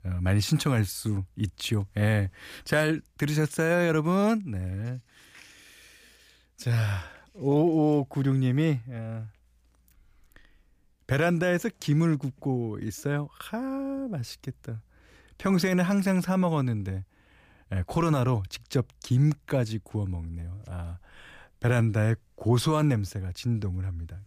많이 신청할 수 있죠. 예. 잘 들으셨어요, 여러분? 네. 자, 5596님이, 예. 베란다에서 김을 굽고 있어요. 하, 맛있겠다. 평소에는 항상 사먹었는데, 예, 코로나로 직접 김까지 구워 먹네요. 아, 베란다에 고소한 냄새가 진동을 합니다.